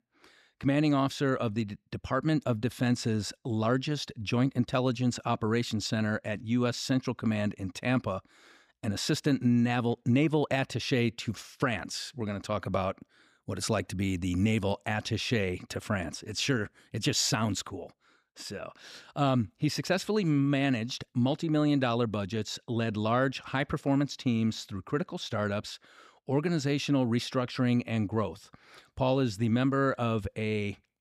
commanding officer of the D- Department of Defense's largest Joint Intelligence Operations Center at U.S. Central Command in Tampa, and assistant naval, naval attache to France. We're going to talk about what it's like to be the naval attache to France. It sure, it just sounds cool. So um, he successfully managed multi million dollar budgets, led large high performance teams through critical startups, organizational restructuring, and growth. Paul is the member of a